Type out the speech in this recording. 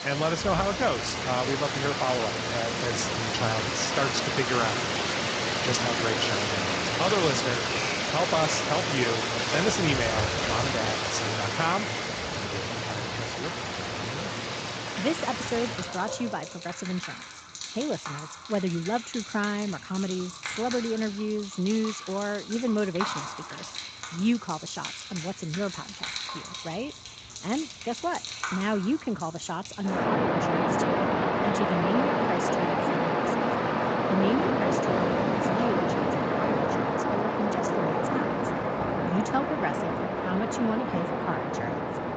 and let us know how it goes uh, we'd love to hear a follow-up as, as your child starts to figure out just how great showering is other listeners help us help you send us an email at momanddadslate.com and we'll try and address your problem on the air this episode is brought to you by progressive insurance Hey, listeners, whether you love true crime or comedies, celebrity interviews, news, or even motivational speakers, you call the shots on what's in your podcast queue, right? And guess what? Now you can call the shots on your auto insurance too. Enter the Name Your Price tool from Progressive. The Name Your Price tool puts you in charge of your auto insurance by working just the way it sounds. You tell Progressive how much you want to pay for car insurance,